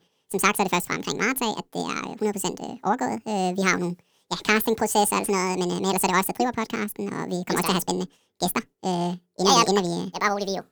som sagt, så er det først fremkring Martag, at det er 100% øh, overgået. Øh, vi har jo nogle ja, casting-processer og alt sådan noget, men, men ellers så er det også, der driver podcasten, og vi kommer Inde også dag. til at have spændende gæster. Øh, inden ja, ja, vi, ja, inden b- vi, øh, ja bare rolig vi jo